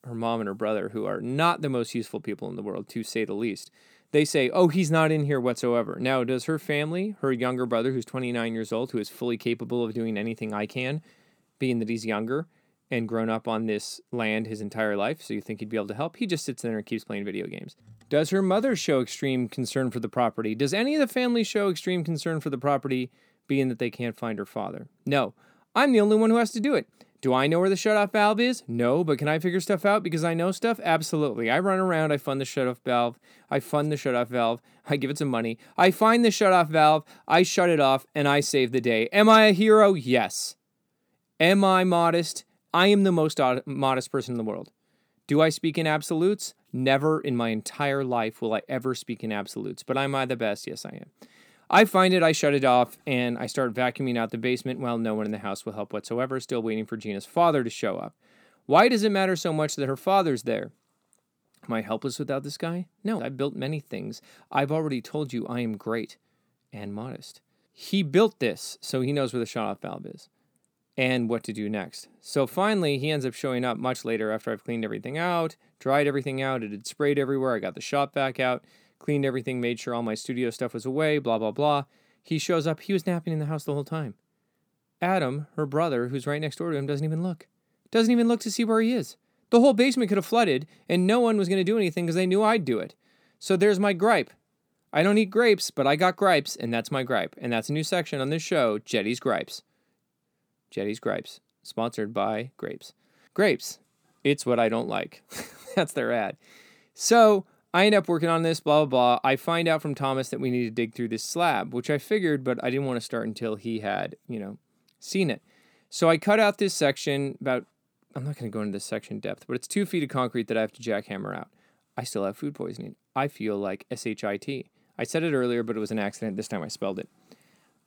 her mom and her brother who are not the most useful people in the world to say the least they say oh he's not in here whatsoever now does her family her younger brother who's 29 years old who is fully capable of doing anything i can being that he's younger and grown up on this land his entire life, so you think he'd be able to help? He just sits there and keeps playing video games. Does her mother show extreme concern for the property? Does any of the family show extreme concern for the property, being that they can't find her father? No. I'm the only one who has to do it. Do I know where the shut off valve is? No, but can I figure stuff out because I know stuff? Absolutely. I run around. I fund the shut off valve. I fund the shut off valve. I give it some money. I find the shut off valve. I shut it off and I save the day. Am I a hero? Yes. Am I modest? I am the most modest person in the world. Do I speak in absolutes? Never in my entire life will I ever speak in absolutes. But am I the best? Yes, I am. I find it, I shut it off, and I start vacuuming out the basement while well, no one in the house will help whatsoever, still waiting for Gina's father to show up. Why does it matter so much that her father's there? Am I helpless without this guy? No, I've built many things. I've already told you I am great and modest. He built this so he knows where the shutoff valve is. And what to do next. So finally, he ends up showing up much later after I've cleaned everything out, dried everything out, it had sprayed everywhere. I got the shop back out, cleaned everything, made sure all my studio stuff was away, blah, blah, blah. He shows up. He was napping in the house the whole time. Adam, her brother, who's right next door to him, doesn't even look. Doesn't even look to see where he is. The whole basement could have flooded and no one was going to do anything because they knew I'd do it. So there's my gripe. I don't eat grapes, but I got gripes, and that's my gripe. And that's a new section on this show, Jetty's Gripes. Jetty's Gripes, sponsored by Grapes. Grapes, it's what I don't like. That's their ad. So I end up working on this, blah, blah, blah. I find out from Thomas that we need to dig through this slab, which I figured, but I didn't want to start until he had, you know, seen it. So I cut out this section about, I'm not going to go into this section depth, but it's two feet of concrete that I have to jackhammer out. I still have food poisoning. I feel like SHIT. I said it earlier, but it was an accident. This time I spelled it